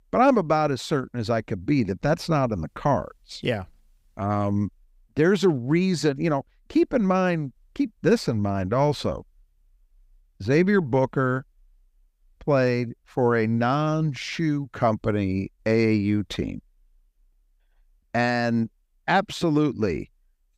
but I'm about as certain as I could be that that's not in the cards. Yeah, um, there's a reason. You know, keep in mind, keep this in mind also. Xavier Booker played for a non-shoe company AAU team, and absolutely,